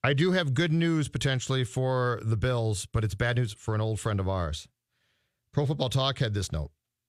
I do have good news potentially for the Bills, but it's bad news for an old friend of ours. Pro Football Talk had this note.